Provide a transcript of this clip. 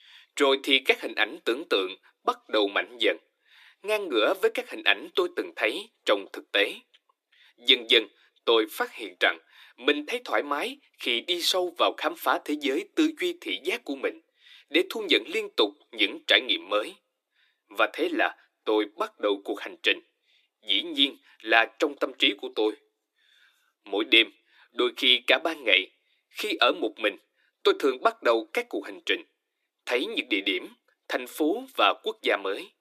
rồi thì các hình ảnh tưởng tượng bắt đầu mạnh dần ngang ngửa với các hình ảnh tôi từng thấy trong thực tế dần dần tôi phát hiện rằng mình thấy thoải mái khi đi sâu vào khám phá thế giới tư duy thị giác của mình để thu nhận liên tục những trải nghiệm mới và thế là tôi bắt đầu cuộc hành trình dĩ nhiên là trong tâm trí của tôi mỗi đêm đôi khi cả ba ngày khi ở một mình tôi thường bắt đầu các cuộc hành trình. Thấy những địa điểm, thành phố và quốc gia mới.